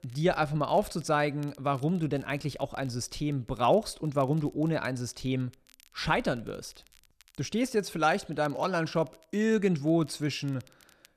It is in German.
dir einfach mal aufzuzeigen, warum du denn eigentlich auch ein System brauchst und warum du ohne ein System scheitern wirst. Du stehst jetzt vielleicht mit deinem Online-Shop irgendwo zwischen,